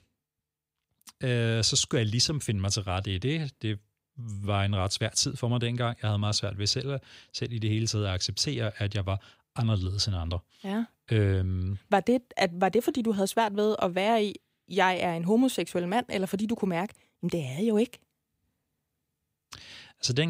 øh, så skulle jeg ligesom finde mig til rette i det. Det var en ret svær tid for mig dengang. Jeg havde meget svært ved selv, selv i det hele taget at acceptere, at jeg var anderledes end andre. Ja. Øhm, var, det, at, var det, fordi du havde svært ved at være i, at jeg er en homoseksuel mand, eller fordi du kunne mærke, at det er jeg jo ikke? Altså